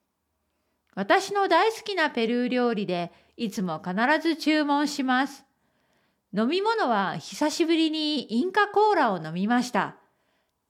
私の大好きなペルー料理でいつも必ず注文します。飲み物は久しぶりにインカコーラを飲みました